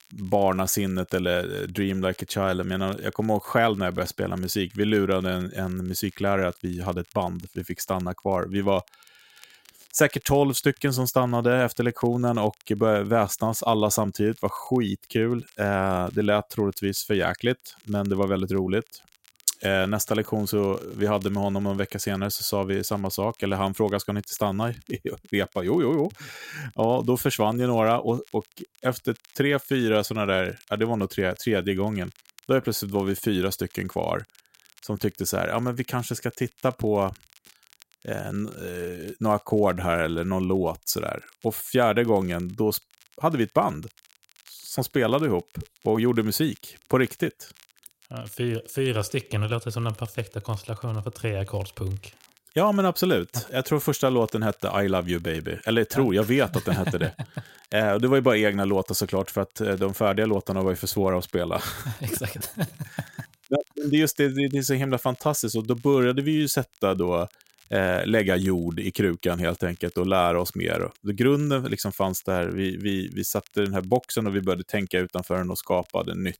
sinnet eller dream like a child, jag menar, jag kommer ihåg själv när jag började spela musik, vi lurade en, en musiklärare att vi hade ett band, vi fick stanna kvar, vi var säkert 12 stycken som stannade efter lektionen och började alla samtidigt, det var skitkul, eh, det lät troligtvis för jäkligt, men det var väldigt roligt. Nästa lektion så vi hade med honom en vecka senare så sa vi samma sak, eller han frågade, ska ni inte stanna i Repa? Jo, jo, jo. Ja, då försvann ju några och, och efter tre, fyra sådana där, ja det var nog tre, tredje gången, då plötsligt var vi fyra stycken kvar som tyckte så här, ja men vi kanske ska titta på eh, n- eh, några ackord här eller någon låt så där. Och fjärde gången, då hade vi ett band som spelade ihop och gjorde musik på riktigt. Fyra, fyra stycken, och det låter som den perfekta konstellationen för tre ackords Ja, men absolut. Jag tror första låten hette I love you baby. Eller jag tror, jag vet att den hette det. det var ju bara egna låtar såklart, för att de färdiga låtarna var ju för svåra att spela. Exakt. det, är just, det är så himla fantastiskt. Och då började vi ju sätta, då, lägga jord i krukan helt enkelt och lära oss mer. Och grunden liksom, fanns där. Vi, vi, vi satte den här boxen och vi började tänka utanför den och skapa